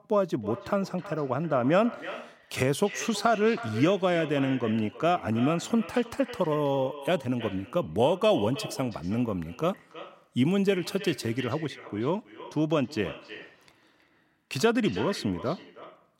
못한 상태라고 한다면 계속 수사를 이어가야 되는 겁니까? 아니면 손 탈탈 털어야 되는 겁니까? 뭐가 원칙상 맞는 겁니까? 이 문제를 첫째 제기를 하고 싶고요. 두 번째, 기자들이 물었습니다.